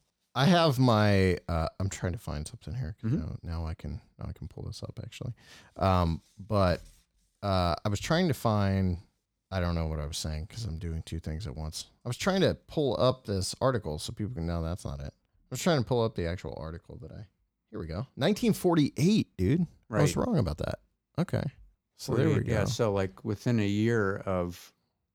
I have my, uh, I'm trying to find something here. Cause mm-hmm. now, now I can, now I can pull this up actually. Um, but uh, I was trying to find, I don't know what I was saying. Cause I'm doing two things at once. I was trying to pull up this article so people can know that's not it. I was trying to pull up the actual article that I, here we go. 1948 dude. Right. I was wrong about that. Okay. So Weird. there we go. Yeah. So like within a year of